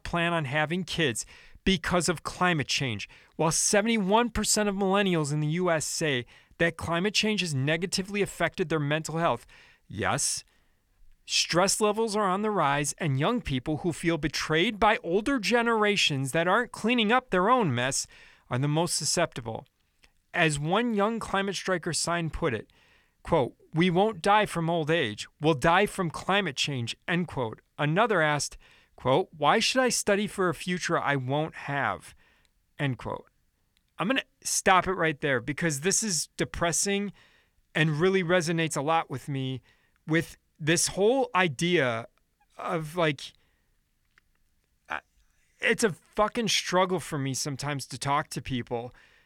plan on having kids because of climate change, while 71% of millennials in the US say that climate change has negatively affected their mental health. Yes stress levels are on the rise and young people who feel betrayed by older generations that aren't cleaning up their own mess are the most susceptible as one young climate striker sign put it quote we won't die from old age we'll die from climate change end quote another asked quote why should i study for a future i won't have end quote i'm going to stop it right there because this is depressing and really resonates a lot with me with this whole idea of like, it's a fucking struggle for me sometimes to talk to people.